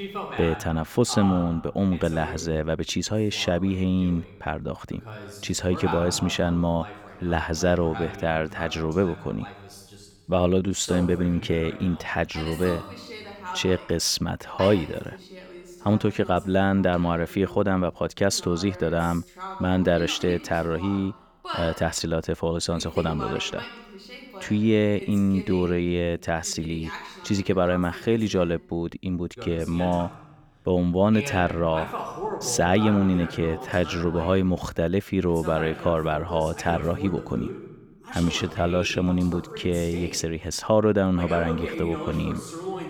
به تنفسمون به عمق لحظه و به چیزهای شبیه این پرداختیم چیزهایی که باعث میشن ما لحظه رو بهتر تجربه بکنیم و حالا دوست داریم ببینیم که این تجربه چه قسمتهایی داره همونطور که قبلا در معرفی خودم و پادکست توضیح دادم من در رشته طراحی تحصیلات فالسانس خودم رو داشتم توی این دوره تحصیلی چیزی که برای من خیلی جالب بود این بود که ما به عنوان طراح سعیمون اینه که تجربه های مختلفی رو برای کاربرها طراحی بکنیم. همیشه تلاشمون این بود که یک سری حس ها رو در اونها برانگیخته بکنیم،